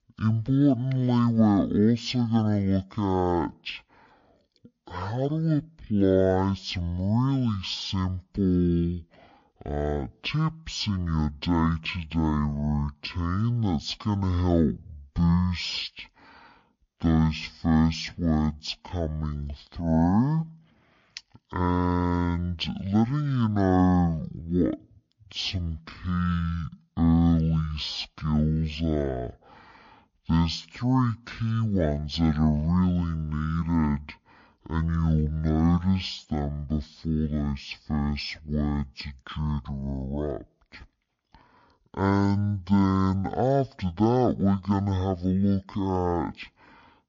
Importantly, we're also going to look at how to apply some really simple uh, tips in your day to day routine that's going to help boost those first words coming through and letting you know what some key early skills are. There's three key ones that are really needed, and you'll notice them before those first words are due to erupt. And then after that we're going to have a look at